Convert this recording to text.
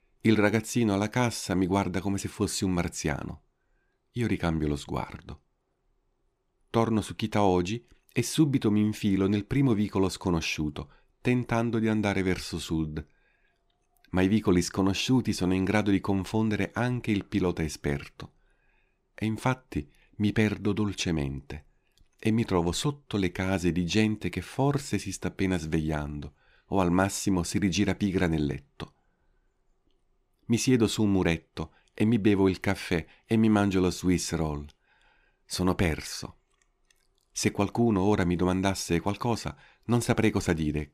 Il ragazzino alla cassa mi guarda come se fossi un marziano. Io ricambio lo sguardo. Torno su Kitaoji e subito mi infilo nel primo vicolo sconosciuto, tentando di andare verso sud. Ma i vicoli sconosciuti sono in grado di confondere anche il pilota esperto. E infatti mi perdo dolcemente. E mi trovo sotto le case di gente che forse si sta appena svegliando o al massimo si rigira pigra nel letto. Mi siedo su un muretto e mi bevo il caffè e mi mangio lo Swiss roll. Sono perso. Se qualcuno ora mi domandasse qualcosa, non saprei cosa dire